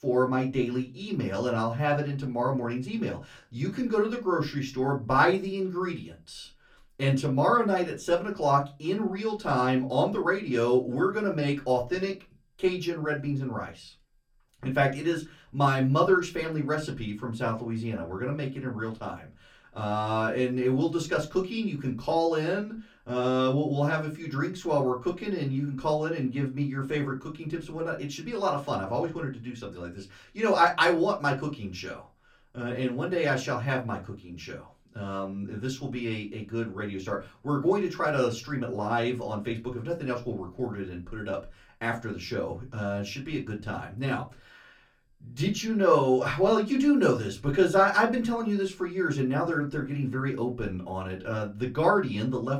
my daily email, and I'll have it in tomorrow morning's email. You can go to the grocery store, buy the ingredients, and tomorrow night at 7 o'clock in real time on the radio, we're going to make authentic Cajun red beans and rice. In fact, it is my mother's family recipe from South Louisiana. We're going to make it in real time. Uh, and we'll discuss cooking. You can call in. Uh, we'll, we'll have a few drinks while we're cooking, and you can call in and give me your favorite cooking tips and whatnot. It should be a lot of fun. I've always wanted to do something like this. You know, I, I want my cooking show, uh, and one day I shall have my cooking show. Um, this will be a, a good radio start. We're going to try to stream it live on Facebook. If nothing else, we'll record it and put it up after the show. Uh, it should be a good time. Now, did you know? Well, you do know this because I, I've been telling you this for years and now they're, they're getting very open on it. Uh, the Guardian, the